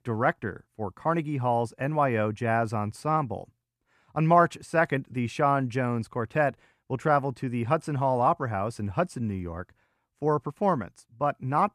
director for Carnegie Hall's NYO Jazz Ensemble. On March 2nd, the Sean Jones Quartet will travel to the Hudson Hall Opera House in Hudson, New York, for a performance. But not